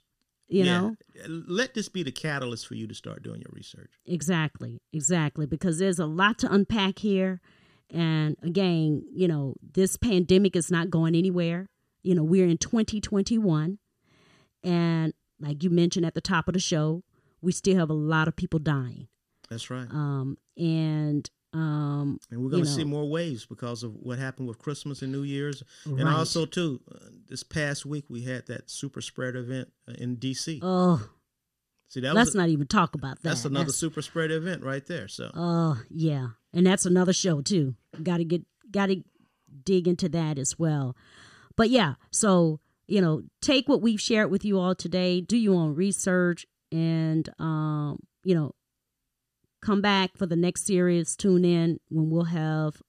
you now, know, let this be the catalyst for you to start doing your research exactly, exactly, because there's a lot to unpack here. And again, you know, this pandemic is not going anywhere. You know, we're in 2021, and like you mentioned at the top of the show, we still have a lot of people dying. That's right. Um, and um, and we're gonna you know, see more waves because of what happened with Christmas and New Year's, right. and also too, uh, this past week we had that super spread event in D.C. Oh, uh, see that. Let's was a, not even talk about that. That's another that's, super spread event right there. So, oh uh, yeah, and that's another show too. Got to get, got to dig into that as well. But yeah, so you know, take what we've shared with you all today. Do your own research, and um, you know. Come back for the next series. Tune in when we'll have